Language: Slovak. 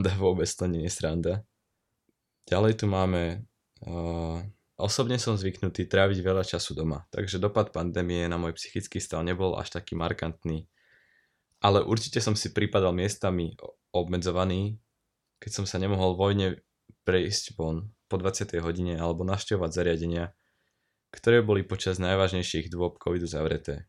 vôbec to nie je sranda. Ďalej tu máme, uh, osobne som zvyknutý tráviť veľa času doma, takže dopad pandémie na môj psychický stav nebol až taký markantný, ale určite som si prípadal miestami obmedzovaný, keď som sa nemohol vojne prejsť von po 20. hodine alebo navštevovať zariadenia, ktoré boli počas najvážnejších dôb covidu zavreté.